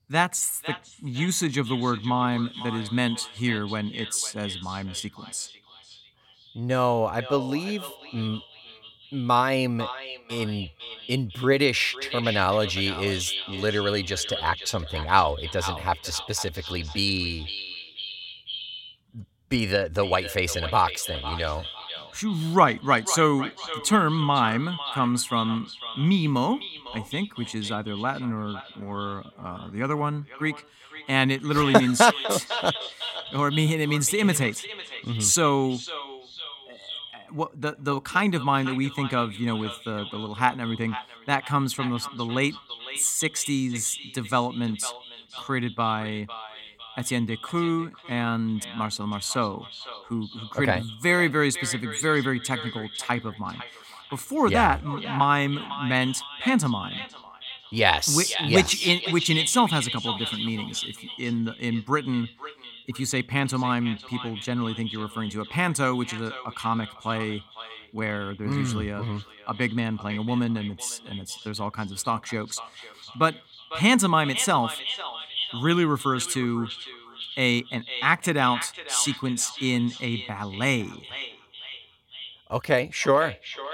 that's the usage of the word mime that is meant here when it's says mime sequence. No, I believe mime in, in British terminology is literally just to act something out. It doesn't have to specifically be, be the, the white face in a box thing, you know? Right, right. So the term mime comes from mimo, I think, which is either Latin or, or uh, the other one, Greek. And it literally means, t- or it means to imitate. Mm-hmm. So uh, what the, the kind of mime that we think of, you know, with the, the little hat and everything, that comes from the, the late 60s development created by Etienne de and Marcel Marceau. Who, who created okay. a very very specific very very technical type of mime. Before yeah. that, mime meant pantomime yes wh- which yes. in which in itself has a couple of different meanings if in in Britain, if you say pantomime people generally think you're referring to a panto, which is a, a comic play where there's usually mm, a, mm-hmm. a big man playing a woman and it's and it's there's all kinds of stock jokes. but pantomime itself really refers to, a, an acted out sequence in a ballet. Okay, sure.